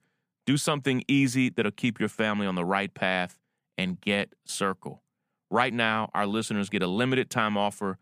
Do something easy that'll keep your family on the right path, and get Circle. Right now, our listeners get a limited time offer